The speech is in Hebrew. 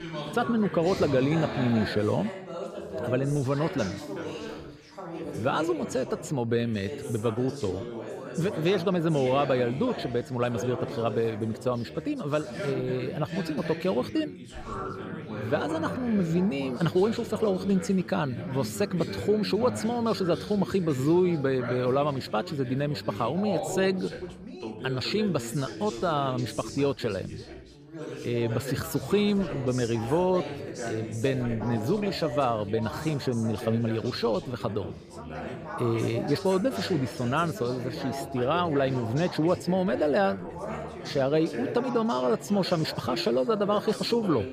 קצת מנוכרות לגלין הפנימי שלו, אבל הן מובנות לנו. ואז הוא מוצא את עצמו באמת בבגרותו, ו- ויש גם איזה מאורע בילדות שבעצם אולי מסביר את הבחירה במקצוע המשפטים, אבל אך, אנחנו מוצאים אותו כעורך דין. ואז אנחנו מבינים, אנחנו רואים שהוא הופך לעורך דין ציניקן, ועוסק בתחום שהוא עצמו אומר שזה התחום הכי בזוי בעולם המשפט, שזה דיני משפחה. הוא מייצג אנשים בשנאות המשפחתיות שלהם, בסכסוכים, במריבות, בין בני זוג לשעבר, בין אחים שנלחמים על ירושות וכדומה. יש פה עוד איזשהו דיסוננס או איזושהי סתירה אולי מובנית שהוא עצמו עומד עליה, שהרי הוא תמיד אמר על עצמו שהמשפחה שלו זה הדבר הכי חשוב לו.